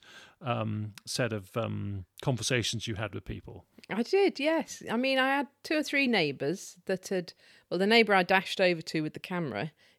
um, set of um, conversations you had with people. I did. Yes. I mean I had two or three neighbors that had well the neighbor I dashed over to with the camera,